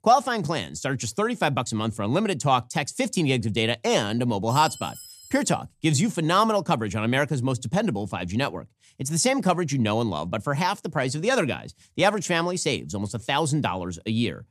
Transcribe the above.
qualifying plans start at just 35 bucks a month for unlimited talk text 15 gigs of data and a mobile hotspot Peer Talk gives you phenomenal coverage on America's most dependable 5G network. It's the same coverage you know and love but for half the price of the other guys. The average family saves almost $1000 a year.